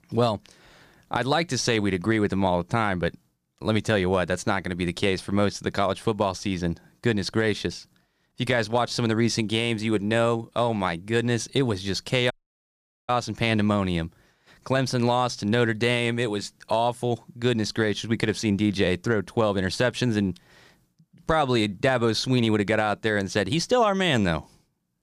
Well, I'd like to say we'd agree with them all the time, but let me tell you what. That's not going to be the case for most of the college football season. Goodness gracious. If you guys watched some of the recent games, you would know, oh my goodness, it was just chaos and pandemonium. Clemson lost to Notre Dame. It was awful. Goodness gracious. We could have seen DJ throw 12 interceptions and Probably Davo Sweeney would have got out there and said, He's still our man, though.